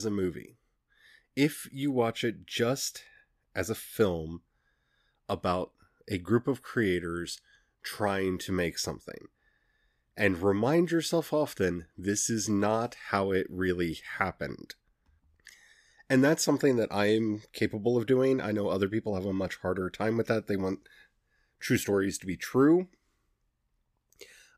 a movie. If you watch it just as a film about a group of creators trying to make something. And remind yourself often this is not how it really happened. And that's something that I am capable of doing. I know other people have a much harder time with that. They want true stories to be true.